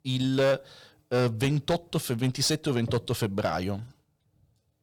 il 28, 27 o 28 febbraio,